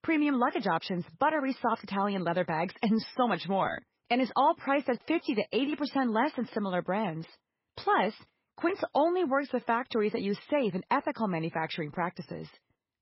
premium luggage options, buttery soft Italian leather bags, and so much more. And is all priced at 50 to 80% less than similar brands. Plus, Quince only works with factories that use safe and ethical manufacturing practices.